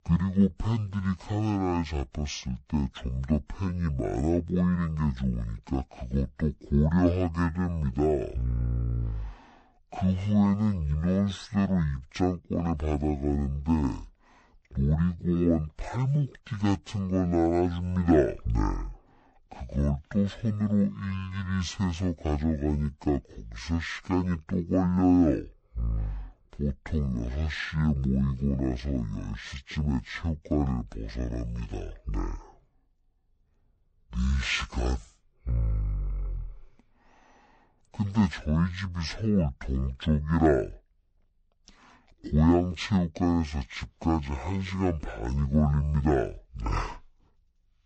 그리고 팬들이 카메라에 잡혔을 때좀더 팬이 많아 보이는 게 좋으니까 그것도 고려하게 됩니다. 음. 그 후에는 인원수대로 입장권을 받아가는데 놀이공원 팔목띠 같은 걸 나눠줍니다. 네. 그걸 또 손으로 일일이 세서 가져가니까 거기서 시간이 또 걸려요. 음. 보통 6시에 모이고 나서 10시쯤에 체육관을 벗어납니다. 네. 4시간? 음. 근데 저희 집이 서울 동쪽이라 고향 체육관에서 집까지 1시간 반이 걸립니다. 네.